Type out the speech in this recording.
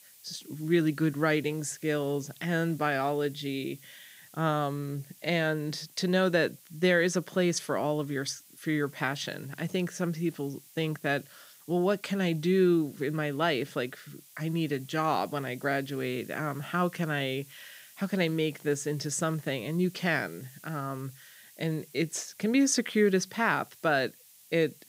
really good writing skills and biology um, and to know that there is a place for all of your for your passion i think some people think that well what can i do in my life like i need a job when i graduate um, how can i how can i make this into something and you can um, and it's can be a circuitous path but it